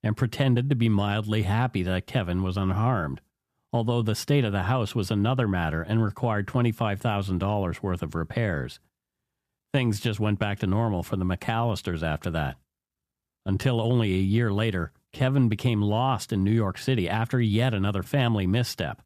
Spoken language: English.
and pretended to be mildly happy that Kevin was unharmed, although the state of the house was another matter and required $25,000 worth of repairs. Things just went back to normal for the McAllisters after that. Until only a year later, Kevin became lost in New York City after yet another family misstep.